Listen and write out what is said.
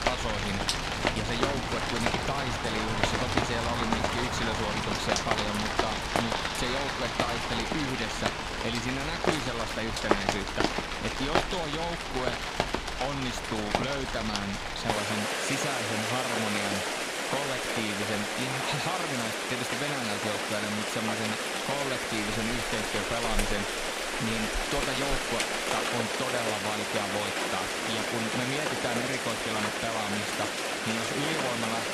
tasoihin ja se joukkue kuitenkin taisteli yhdessä. Toki siellä oli myöskin yksilösuorituksia paljon, mutta, mutta se joukkue taisteli yhdessä. Eli siinä näkyy sellaista yhtenäisyyttä, että jos tuo joukkue onnistuu löytämään sellaisen sisäisen harmonian kollektiivisen ja harvinaisesti tietysti venäläisjoukkoille, mutta semmoisen kollektiivisen yhteistyöpelaamisen, niin tuota joukkoa, on todella vaikea voittaa. Ja kun me mietitään erikoistilanne pelaamista, niin jos ylivoima